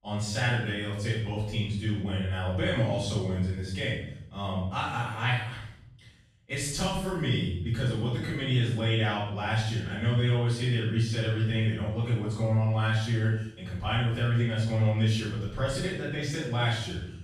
on Saturday. Let's say if both teams do win and Alabama also wins in this game. Um, I. I, I... It's tough for me because of what the committee has laid out last year. And I know they always say they reset everything. They don't look at what's going on last year and combine it with everything that's going on this year. But the precedent that they set last year,